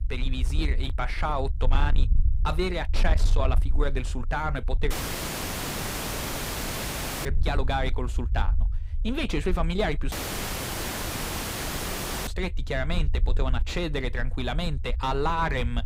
per i visir e i pascià ottomani avere accesso alla figura del sultano e poter dialogare col sultano. Invece i suoi familiari più stretti chiaramente potevano accedere tranquillamente all'arem